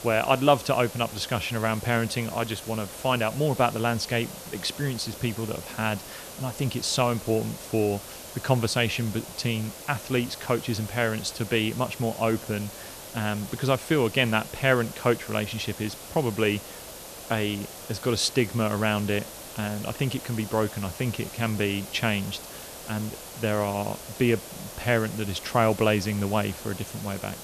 where I'd love to open up discussion around parenting. I just want to find out more about the landscape experiences people that have had. And I think it's so important for the conversation between athletes, coaches, and parents to be much more open. Um, because I feel again that parent coach relationship is probably a has got a stigma around it, and I think it can be broken. I think it can be changed, and there are be a parent that is trailblazing the way for a different way about